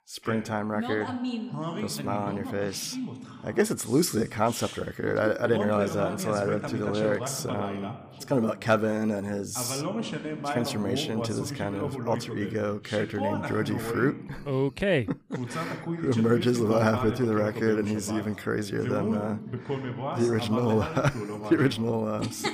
springtime record. Put a smile on your face. I guess it's loosely a concept record. I, I didn't realize that until I read through the lyrics. Um, it's kind of about Kevin and his transformation into this kind of alter ego character named Georgie Fruit. Okay. Who emerges about halfway through the record and he's even crazier than uh, the original. The original uh,